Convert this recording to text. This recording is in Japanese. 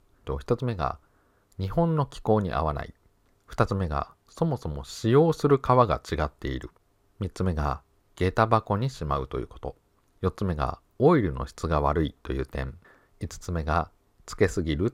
1つ目が日本の気候に合わない二つ目がそもそも使用する革が違っている。三つ目が下駄箱にしまうということ。四つ目がオイルの質が悪いという点。五つ目がつけすぎる